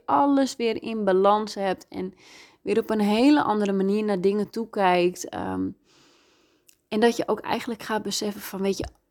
alles weer in balans hebt... en weer op een hele andere manier naar dingen toekijkt. Um, en dat je ook eigenlijk gaat beseffen van... weet je,